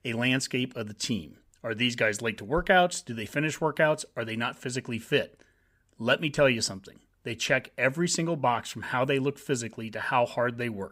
a landscape of the team. Are these guys late to workouts? Do they finish workouts? Are they not physically fit? Let me tell you something. They check every single box from how they look physically to how hard they